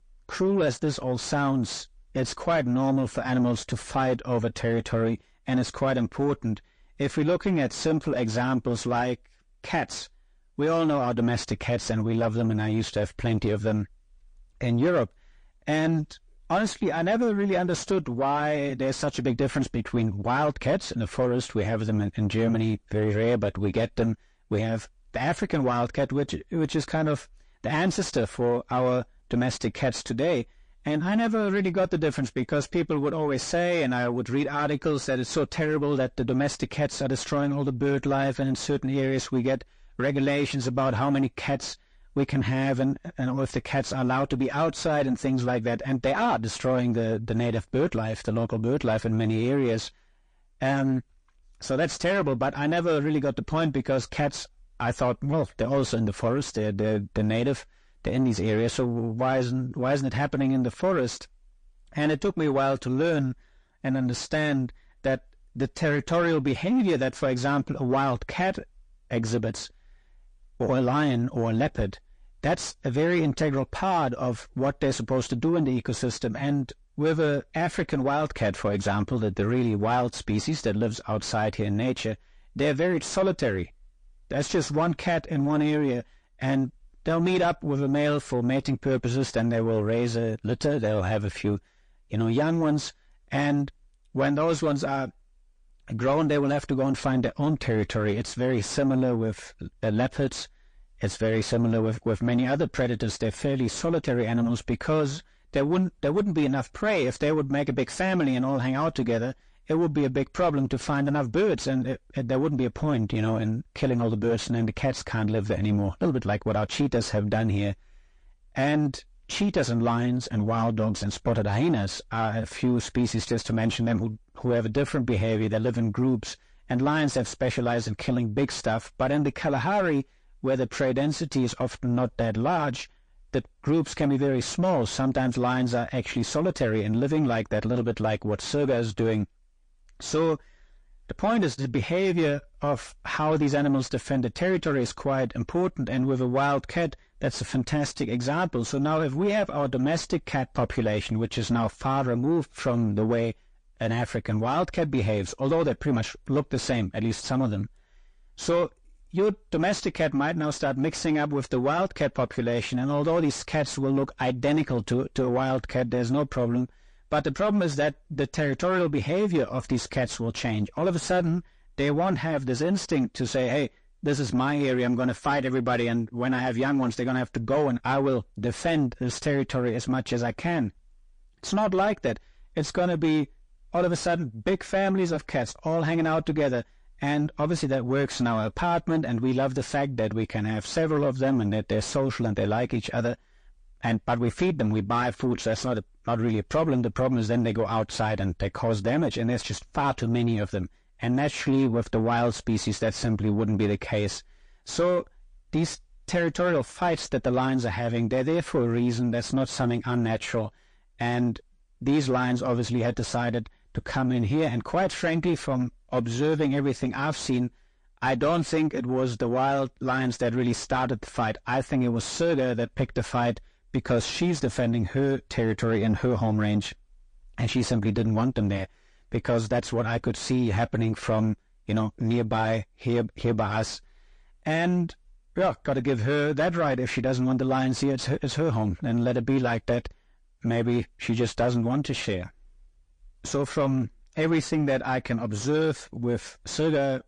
cruel as this all sounds, it's quite normal for animals to fight over territory. And it's quite important. If we're looking at simple examples like cats, we all know our domestic cats and we love them. And I used to have plenty of them in Europe. And honestly, I never really understood why there's such a big difference between wild cats in the forest. We have them in Germany, very rare, but we get them. We have the African wildcat, which, which is kind of the ancestor for our domestic cats today. And I never really got the difference because people would always say, and I would read articles, that it's so terrible that the domestic cats are destroying all the bird life. And in certain areas, we get regulations about how many cats we can have and, and if the cats are allowed to be outside and things like that. And they are destroying the, the native bird life, the local bird life in many areas. Um, so that's terrible, but I never really got the point because cats. I thought, well, they're also in the forest; they're they native, they're in these areas. So why isn't why isn't it happening in the forest? And it took me a while to learn and understand that the territorial behavior that, for example, a wild cat exhibits, or a lion or a leopard, that's a very integral part of what they're supposed to do in the ecosystem. And with a African wildcat, for example, that the really wild species that lives outside here in nature, they're very solitary. That's just one cat in one area and they'll meet up with a male for mating purposes, then they will raise a litter. they'll have a few you know young ones. And when those ones are grown, they will have to go and find their own territory. It's very similar with uh, leopards. It's very similar with, with many other predators. They're fairly solitary animals because, there wouldn't there wouldn't be enough prey if they would make a big family and all hang out together, it would be a big problem to find enough birds. and it, it, there wouldn't be a point, you know, in killing all the birds and then the cats can't live there anymore. A little bit like what our cheetahs have done here. And cheetahs and lions and wild dogs and spotted hyenas are a few species just to mention them who, who have a different behavior. They live in groups, and lions have specialized in killing big stuff. But in the Kalahari where the prey density is often not that large, that groups can be very small. Sometimes lions are actually solitary and living like that, a little bit like what Serga is doing. So the point is the behavior of how these animals defend the territory is quite important. And with a wild cat, that's a fantastic example. So now, if we have our domestic cat population, which is now far removed from the way an African wild cat behaves, although they pretty much look the same, at least some of them. So. Your domestic cat might now start mixing up with the wildcat population. And although these cats will look identical to, to a wildcat, there's no problem. But the problem is that the territorial behavior of these cats will change. All of a sudden, they won't have this instinct to say, hey, this is my area. I'm going to fight everybody. And when I have young ones, they're going to have to go and I will defend this territory as much as I can. It's not like that. It's going to be all of a sudden big families of cats all hanging out together. And obviously that works in our apartment, and we love the fact that we can have several of them, and that they're social and they like each other. And but we feed them; we buy food, so that's not a, not really a problem. The problem is then they go outside and they cause damage, and there's just far too many of them. And naturally, with the wild species, that simply wouldn't be the case. So these territorial fights that the lions are having—they're there for a reason. That's not something unnatural. And these lions obviously had decided to come in here, and quite frankly, from Observing everything I've seen, I don't think it was the wild lions that really started the fight. I think it was Serge that picked the fight because she's defending her territory and her home range, and she simply didn't want them there because that's what I could see happening from you know nearby here here by us. And yeah, got to give her that right if she doesn't want the lions here, it's her, it's her home and let it be like that. Maybe she just doesn't want to share. So from Everything that I can observe with Serga